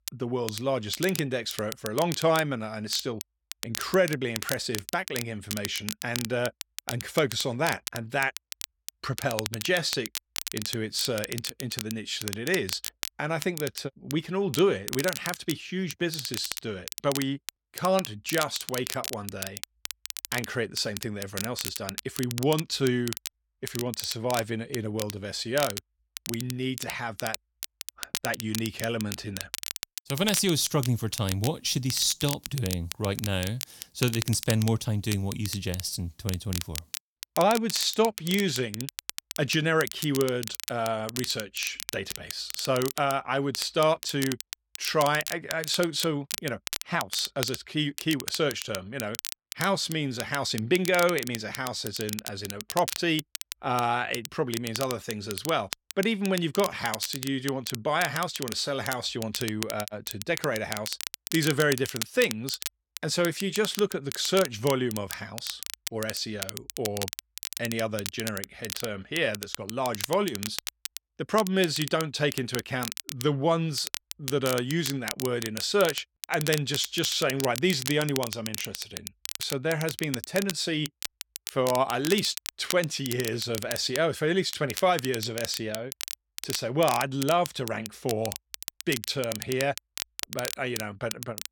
the world's largest link index for for a long time, and, and it's still. Incredibly impressive backlink information, and uh, and focus on that, and that propelled Majestic into its uh, into, into the niche that it is. And I think that we can all do it. We don't have to be huge businesses to do it, but we can't just wake up one day and create the same thing that everyone else has done. If we want to, if we want to survive in a, in a world of SEO, we need to have that that unique element in there. So, if an SEO is struggling for time, what should they stop doing right now so that they can spend more time doing what you suggest in 2024? I would stop using a generic keyword uh, research database. So, uh, I would start to try. Uh, so, so, you know, house as a key, key search term, you know, house means a house in bingo, it means a house as in, as in a property, uh, it probably means other things as well. But even when you've got house, do you, do you want to buy a house? Do you want to sell a house? Do you want to uh, to decorate a house? These are very different things. And so, if you just look at the search volume of house or SEO or any other generic head term here that's got large volumes, the problem is you don't take into account the ones that are using that word in a search, and then just just saying right, these are the only ones I'm interested in. So there has been the tendency for at least. 20 years of SEO so at least 25 years of SEO to say well I'd love to rank for big term here but uh, you know but, but